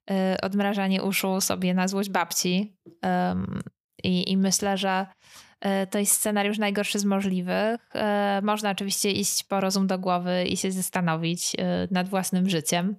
odmrażanie uszu sobie na złość babci. I myślę, że to jest scenariusz najgorszy z możliwych. Można oczywiście iść po rozum do głowy i się zastanowić nad własnym życiem.